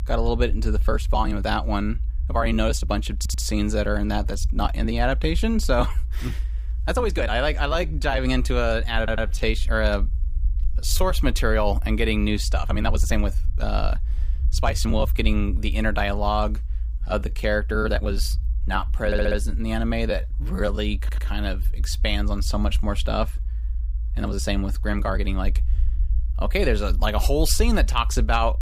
Got a little bit into the first volume of that one. I've already noticed a bunch of scenes that are in that that's not in the adaptation. So that's always good. I like I like diving into an adaptation or a, a source material and getting new stuff. I mean, that was the same with uh, Spice and Wolf getting the inner dialogue of the character that was not present in the anime. That really kind of expands on so much more stuff. And that was the same with Grimgar getting like. Okay, there's a, like a whole scene that talks about,